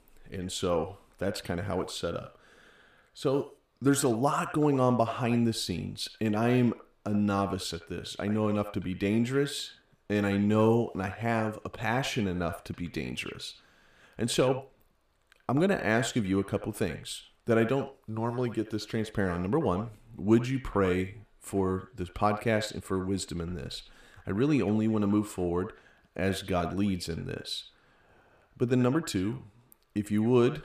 and so that's kind of how it's set up. So there's a lot going on behind the scenes, and I am a novice at this. I know enough to be dangerous, and I know and I have a passion enough to be dangerous. And so, I'm going to ask of you a couple things. That I don't normally get this transparent on. Number one, would you pray for this podcast and for wisdom in this? I really only want to move forward as God leads in this. But then number two, if you would